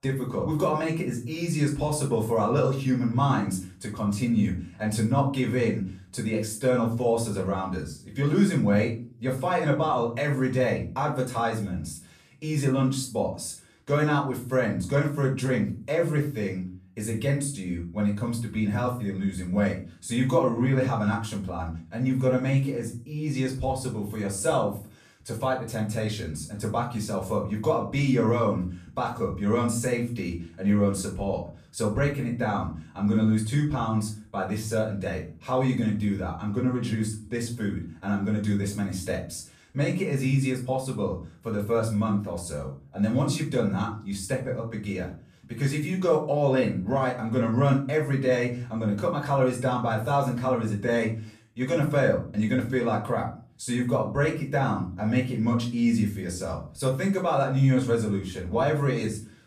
difficult. We've got to make it as easy as possible for our little human minds to continue and to not give in to the external forces around us. If you're losing weight, you're fighting a battle every day. Advertisements, easy lunch spots going out with friends, going for a drink, everything. Is against you when it comes to being healthy and losing weight. So you've got to really have an action plan and you've got to make it as easy as possible for yourself to fight the temptations and to back yourself up. You've got to be your own backup, your own safety, and your own support. So breaking it down, I'm going to lose two pounds by this certain date. How are you going to do that? I'm going to reduce this food and I'm going to do this many steps. Make it as easy as possible for the first month or so. And then once you've done that, you step it up a gear. Because if you go all in, right, I'm gonna run every day, I'm gonna cut my calories down by a thousand calories a day, you're gonna fail and you're gonna feel like crap. So you've gotta break it down and make it much easier for yourself. So think about that New Year's resolution, whatever it is,